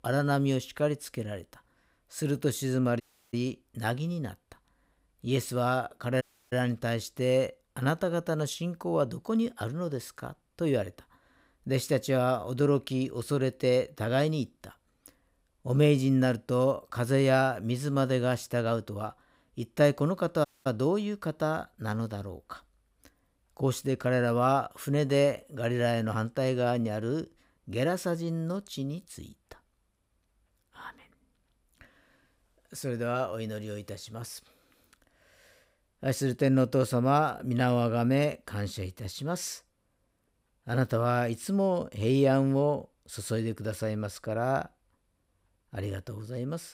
荒波を叱りつけられた。すると静まり、凪になった。イエスは彼らに対して「あなた方の信仰はどこにあるのですか?」と言われた弟子たちは驚き恐れて互いに言った「お名人になると風や水までが従うとは一体この方はどういう方なのだろうか」こうして彼らは船でガリラへの反対側にあるゲラサ人の地に着いた。それではお祈りをいたします愛する天皇お父様皆をあがめ感謝いたしますあなたはいつも平安を注いでくださいますからありがとうございま